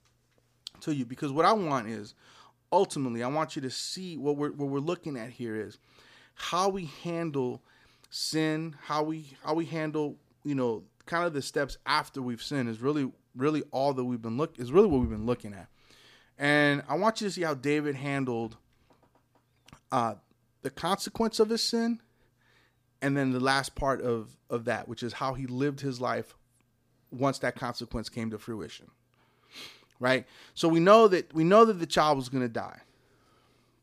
to you because what i want is ultimately i want you to see what we're what we're looking at here is how we handle sin how we how we handle you know kind of the steps after we've sinned is really really all that we've been look is really what we've been looking at and i want you to see how david handled uh, the consequence of his sin and then the last part of of that which is how he lived his life once that consequence came to fruition right so we know that we know that the child was gonna die